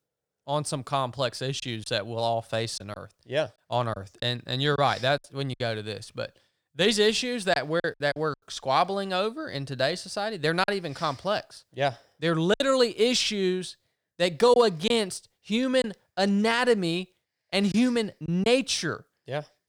on some complex issues that we'll all face on earth yeah on earth and and you're right that's when you go to this but these issues that we're that we're squabbling over in today's society they're not even complex yeah they're literally issues that go against human anatomy and human nature. Yeah.